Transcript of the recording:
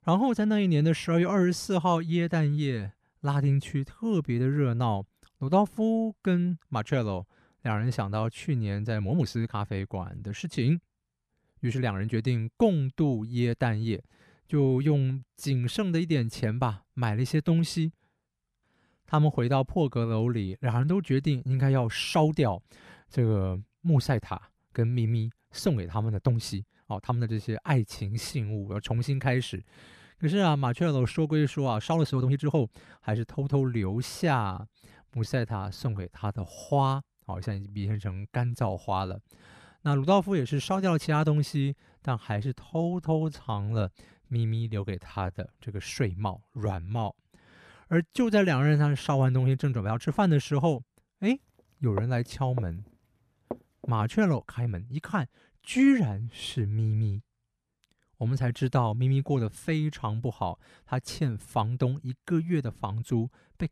然后在那一年的十二月二十四号，耶诞夜。拉丁区特别的热闹，鲁道夫跟马切罗两人想到去年在摩姆斯咖啡馆的事情，于是两人决定共度耶诞夜，就用仅剩的一点钱吧，买了一些东西。他们回到破阁楼里，两人都决定应该要烧掉这个穆塞塔跟咪咪送给他们的东西。好、哦，他们的这些爱情信物要重新开始，可是啊，麻雀楼说归说啊，烧了所有东西之后，还是偷偷留下穆塞塔送给他的花，好、哦、像已经变成干燥花了。那鲁道夫也是烧掉了其他东西，但还是偷偷藏了咪咪留给他的这个睡帽、软帽。而就在两个人他烧完东西，正准备要吃饭的时候，哎，有人来敲门。麻雀楼开门一看。居然是咪咪，我们才知道咪咪过得非常不好，她欠房东一个月的房租，被